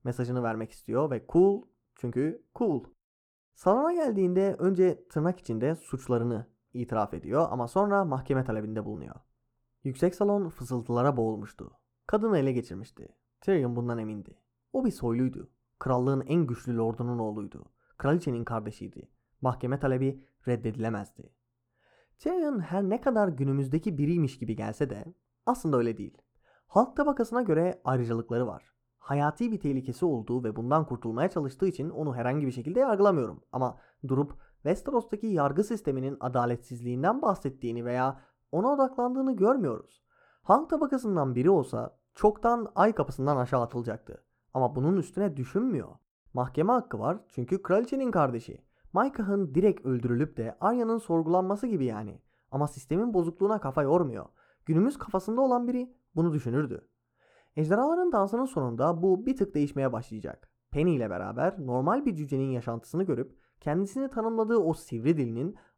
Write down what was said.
mesajını vermek istiyor ve cool çünkü cool. Salona geldiğinde önce tırnak içinde suçlarını itiraf ediyor ama sonra mahkeme talebinde bulunuyor. Yüksek salon fısıltılara boğulmuştu. Kadını ele geçirmişti. Tyrion bundan emindi. O bir soyluydu. Krallığın en güçlü lordunun oğluydu. Kraliçenin kardeşiydi. Mahkeme talebi reddedilemezdi. Tyrion her ne kadar günümüzdeki biriymiş gibi gelse de aslında öyle değil. Halk tabakasına göre ayrıcalıkları var. Hayati bir tehlikesi olduğu ve bundan kurtulmaya çalıştığı için onu herhangi bir şekilde yargılamıyorum. Ama durup Westeros'taki yargı sisteminin adaletsizliğinden bahsettiğini veya ona odaklandığını görmüyoruz. Halk tabakasından biri olsa çoktan ay kapısından aşağı atılacaktı. Ama bunun üstüne düşünmüyor. Mahkeme hakkı var çünkü kraliçenin kardeşi. Micah'ın direkt öldürülüp de Arya'nın sorgulanması gibi yani. Ama sistemin bozukluğuna kafa yormuyor. Günümüz kafasında olan biri bunu düşünürdü. Ejderhaların dansının sonunda bu bir tık değişmeye başlayacak. Penny ile beraber normal bir cücenin yaşantısını görüp kendisini tanımladığı o sivri dilinin